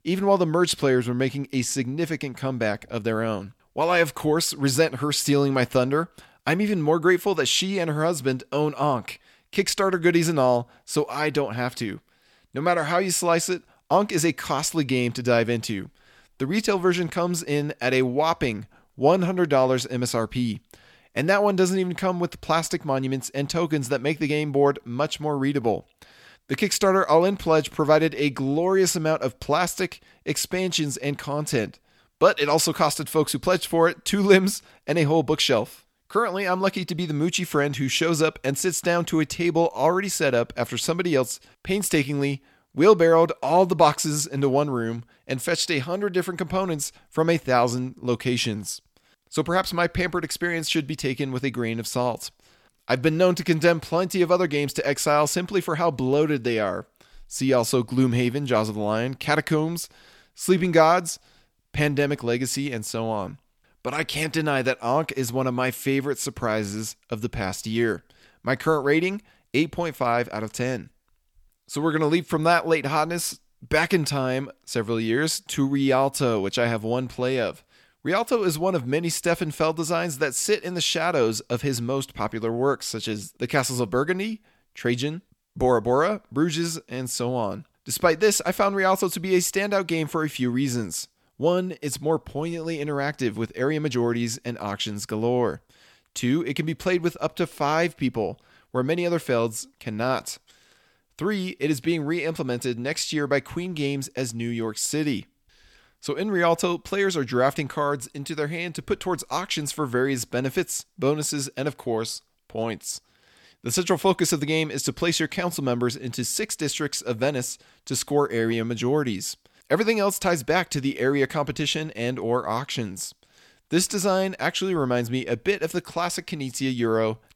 Even while the merch players were making a significant comeback of their own. While I, of course, resent her stealing my thunder, I'm even more grateful that she and her husband own Ankh. Kickstarter goodies and all, so I don't have to. No matter how you slice it, Ankh is a costly game to dive into. The retail version comes in at a whopping $100 MSRP. And that one doesn't even come with plastic monuments and tokens that make the game board much more readable. The Kickstarter all-in pledge provided a glorious amount of plastic expansions and content, but it also costed folks who pledged for it two limbs and a whole bookshelf. Currently, I'm lucky to be the Moochie friend who shows up and sits down to a table already set up after somebody else painstakingly wheelbarrowed all the boxes into one room and fetched a hundred different components from a thousand locations. So, perhaps my pampered experience should be taken with a grain of salt. I've been known to condemn plenty of other games to exile simply for how bloated they are. See also Gloomhaven, Jaws of the Lion, Catacombs, Sleeping Gods, Pandemic Legacy, and so on. But I can't deny that Ankh is one of my favorite surprises of the past year. My current rating, 8.5 out of 10. So, we're going to leap from that late hotness back in time several years to Rialto, which I have one play of. Rialto is one of many Stefan Feld designs that sit in the shadows of his most popular works, such as The Castles of Burgundy, Trajan, Bora Bora, Bruges, and so on. Despite this, I found Rialto to be a standout game for a few reasons. One, it's more poignantly interactive with area majorities and auctions galore. Two, it can be played with up to five people, where many other Felds cannot. Three, it is being re implemented next year by Queen Games as New York City. So in Rialto, players are drafting cards into their hand to put towards auctions for various benefits, bonuses, and of course, points. The central focus of the game is to place your council members into six districts of Venice to score area majorities. Everything else ties back to the area competition and/or auctions. This design actually reminds me a bit of the classic Kenizia Euro